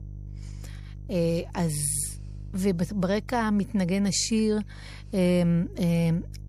אז, וברקע מתנגן השיר,